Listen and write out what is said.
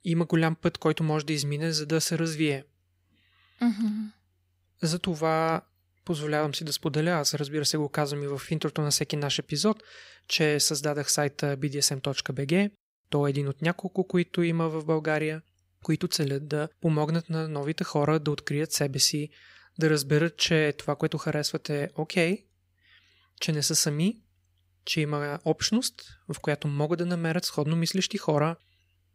има голям път, който може да измине, за да се развие. Uh-huh. За това позволявам си да споделя. Аз разбира се го казвам и в интрото на всеки наш епизод, че създадах сайта bdsm.bg Той е един от няколко, които има в България, които целят да помогнат на новите хора да открият себе си, да разберат, че това, което харесват е окей, okay, че не са сами, че има общност, в която могат да намерят сходно мислещи хора,